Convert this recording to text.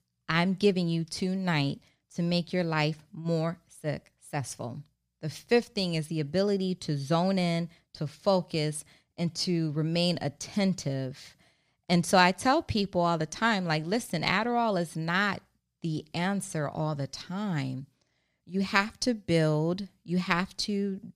i'm giving you tonight to make your life more successful the fifth thing is the ability to zone in to focus and to remain attentive and so i tell people all the time like listen adderall is not the answer all the time you have to build you have to